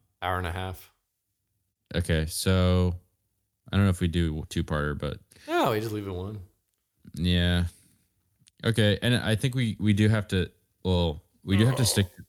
Hour and a half. Okay. So I don't know if we do two-parter, but. No, we just leave it one. Yeah. Okay. And I think we, we do have to. Well, we do oh. have to stick.